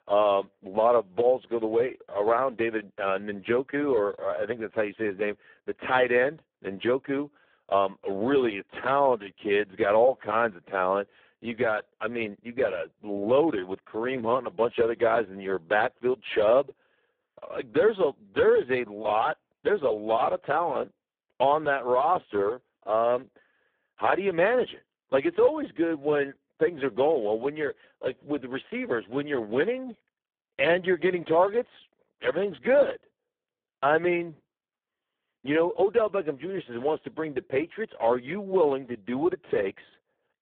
Um, a lot of balls go the way around. David uh, Ninjoku, or, or I think that's how you say his name, the tight end Ninjoku, um, a really talented kids, got all kinds of talent. You got, I mean, you got a loaded with Kareem Hunt and a bunch of other guys in your backfield chub. Like there's a there is a lot there's a lot of talent on that roster. Um, how do you manage it? Like it's always good when things are going well. When you're like with the receivers, when you're winning and you're getting targets, everything's good. I mean, you know, Odell Beckham Jr. says he wants to bring the Patriots. Are you willing to do what it takes